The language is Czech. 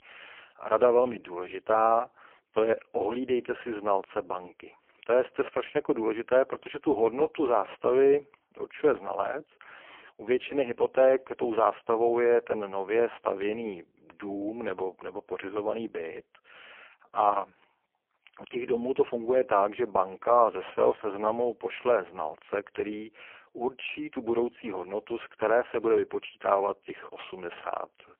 rada velmi důležitá, to je ohlídejte si znalce banky. To je, to je, strašně jako důležité, protože tu hodnotu zástavy určuje znalec. U většiny hypoték tou zástavou je ten nově stavěný dům nebo, nebo pořizovaný byt. A u těch domů to funguje tak, že banka ze svého seznamu pošle znalce, který určí tu budoucí hodnotu, z které se bude vypočítávat těch